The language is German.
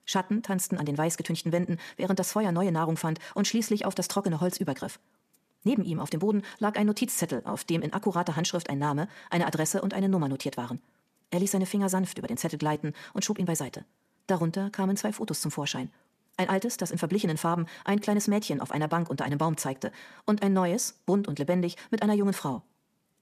Schatten tanzten an den weißgetünchten Wänden, während das Feuer neue Nahrung fand und schließlich auf das trockene Holz übergriff. Neben ihm auf dem Boden lag ein Notizzettel, auf dem in akkurater Handschrift ein Name, eine Adresse und eine Nummer notiert waren. Er ließ seine Finger sanft über den Zettel gleiten und schob ihn beiseite. Darunter kamen zwei Fotos zum Vorschein. Ein altes, das in verblichenen Farben ein kleines Mädchen auf einer Bank unter einem Baum zeigte, und ein neues, bunt und lebendig, mit einer jungen Frau.